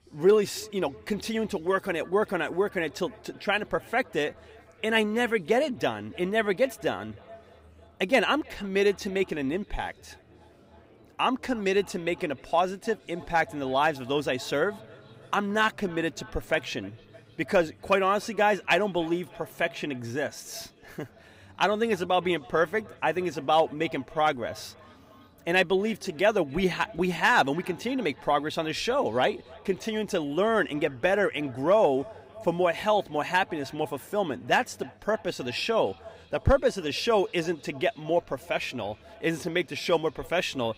really you know continuing to work on it, work on it, work on it till t- trying to perfect it and i never get it done it never gets done again i'm committed to making an impact i'm committed to making a positive impact in the lives of those i serve i'm not committed to perfection because quite honestly guys i don't believe perfection exists i don't think it's about being perfect i think it's about making progress and i believe together we ha- we have and we continue to make progress on the show right continuing to learn and get better and grow for more health, more happiness, more fulfillment. That's the purpose of the show. The purpose of the show isn't to get more professional, isn't to make the show more professional,